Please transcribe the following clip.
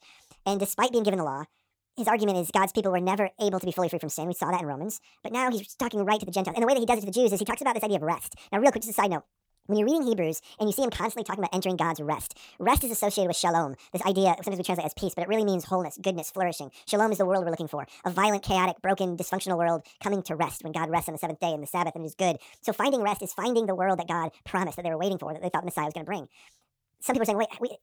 And despite being given the law, his argument is God's people were never able to be fully free from sin. We saw that in Romans. But now he's talking right to the Gentiles. And the way that he does it to the Jews is he talks about this idea of rest. Now, real quick, just a side note, when you're reading Hebrews and you see him constantly talking about entering God's rest, Rest is associated with Shalom this idea sometimes we translate as peace but it really means wholeness goodness flourishing Shalom is the world we're looking for a violent chaotic broken dysfunctional world coming to rest when God rests on the seventh day and the Sabbath and it is good so finding rest is finding the world that God promised that they were waiting for that they thought the Messiah was going to bring some people are saying